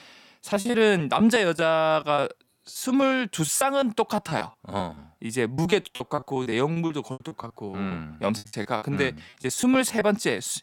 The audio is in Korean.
사실은 남자 여자가 2 2쌍은 똑같아요. 어. 이제 무게도 똑같고, 내용물도 거의 똑같고, 음. 염색체가. 근데 음. 이제